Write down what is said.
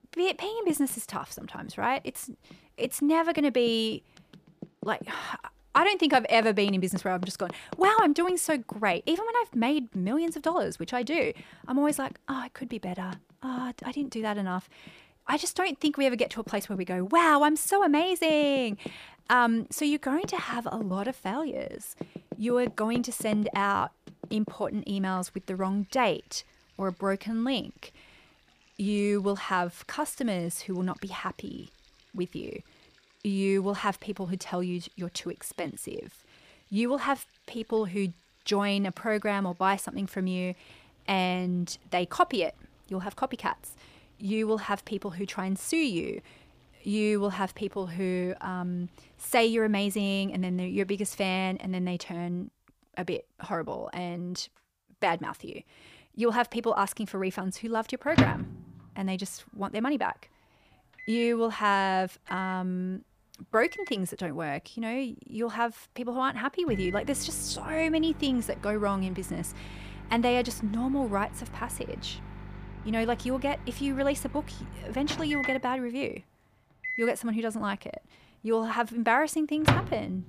Being in business is tough sometimes, right? It's it's never gonna be like I don't think I've ever been in business where I've just gone, wow, I'm doing so great. Even when I've made millions of dollars, which I do, I'm always like, oh, it could be better. Oh, I didn't do that enough. I just don't think we ever get to a place where we go, wow, I'm so amazing. Um so you're going to have a lot of failures. You're going to send out important emails with the wrong date or a broken link. You will have customers who will not be happy with you. You will have people who tell you you're too expensive. You will have people who join a program or buy something from you and they copy it. You'll have copycats. You will have people who try and sue you. You will have people who um, say you're amazing and then they're your biggest fan and then they turn a bit horrible and badmouth you. You will have people asking for refunds who loved your program and they just want their money back you will have um, broken things that don't work you know you'll have people who aren't happy with you like there's just so many things that go wrong in business and they are just normal rites of passage you know like you'll get if you release a book eventually you will get a bad review you'll get someone who doesn't like it you'll have embarrassing things happen